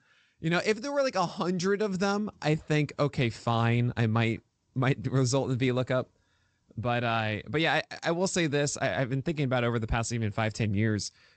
You know, if there were like a hundred of them, I think, okay, fine. I might, might result in VLOOKUP. But I, uh, but yeah, I, I will say this. I, I've been thinking about over the past even five, 10 years.